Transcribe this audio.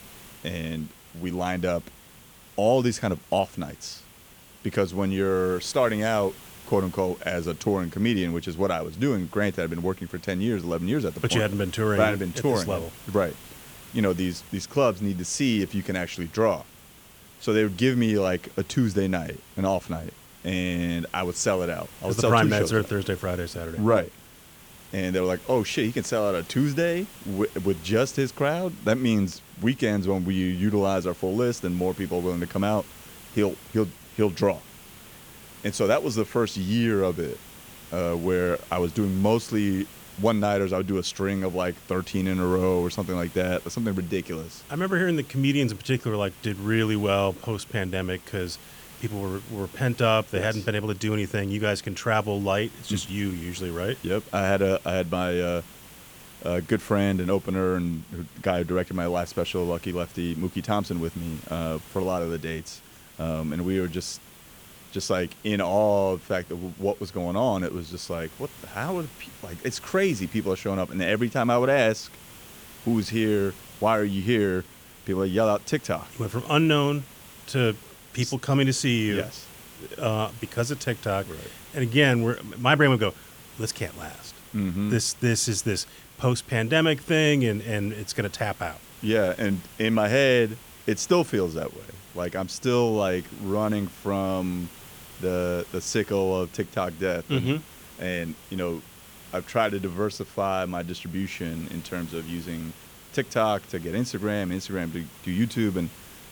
and we lined up all these kind of off nights. Because when you're starting out, quote unquote, as a touring comedian, which is what I was doing, granted, I've been working for 10 years, 11 years at the but point. But you hadn't been touring, but I'd been touring at this level. It. Right. You know, these, these clubs need to see if you can actually draw. So they would give me like a Tuesday night, an off night, and I would sell it out. It the Prime are Thursday, Friday, Saturday. Right. Yeah. And they were like, "Oh shit, he can sell out a Tuesday w- with just his crowd. That means weekends when we utilize our full list and more people are willing to come out, he'll he'll he'll draw." And so that was the first year of it, uh, where I was doing mostly one nighters. I would do a string of like thirteen in a row or something like that, something ridiculous. I remember hearing the comedians in particular like did really well post pandemic because. People were were pent up. They yes. hadn't been able to do anything. You guys can travel light. It's just mm. you, usually, right? Yep. I had a I had my uh, uh, good friend and opener and guy who directed my last special, Lucky Lefty Mookie Thompson, with me uh, for a lot of the dates, um, and we were just just like in awe of the fact that w- what was going on. It was just like what? How are the pe-? like it's crazy? People are showing up, and every time I would ask who's here, why are you here, people would yell out TikTok. You went from unknown to. People coming to see you yes. uh, because of TikTok, right. and again, we my brain would go, "Well, this can't last. Mm-hmm. This, this is this post pandemic thing, and and it's going to tap out." Yeah, and in my head, it still feels that way. Like I'm still like running from the the sickle of TikTok death, and, mm-hmm. and you know, I've tried to diversify my distribution in terms of using TikTok to get Instagram, Instagram to do YouTube, and